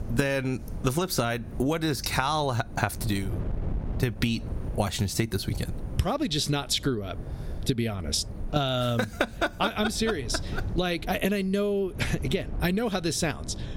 then the flip side, what does Cal ha- have to do? To beat Washington State this weekend, probably just not screw up. To be honest, um, I, I'm serious. Like, I, and I know again, I know how this sounds,